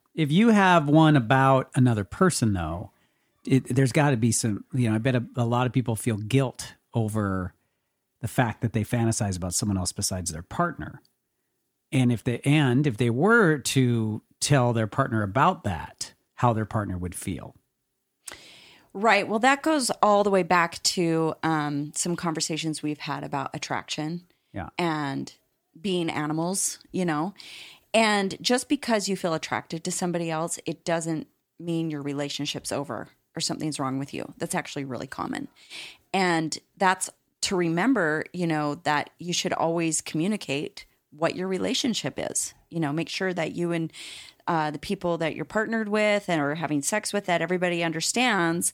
If you have one about another person, though, it, there's got to be some. You know, I bet a, a lot of people feel guilt over the fact that they fantasize about someone else besides their partner. And if they and if they were to. Tell their partner about that, how their partner would feel. Right. Well, that goes all the way back to um, some conversations we've had about attraction yeah. and being animals, you know. And just because you feel attracted to somebody else, it doesn't mean your relationship's over or something's wrong with you. That's actually really common. And that's to remember, you know, that you should always communicate what your relationship is. You know, make sure that you and uh, the people that you're partnered with and are having sex with, that everybody understands